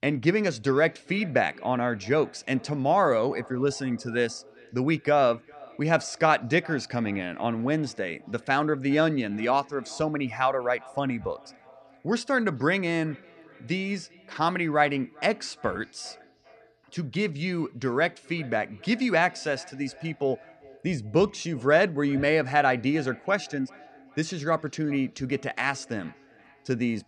and giving us direct feedback on our jokes. And tomorrow, if you're listening to this the week of, we have Scott Dickers coming in on Wednesday, the founder of the Onion, the author of So many How to Write Funny Books. We're starting to bring in these comedy writing experts to give you direct feedback, give you access to these people, these books you've read where you may have had ideas or questions. This is your opportunity to get to ask them to these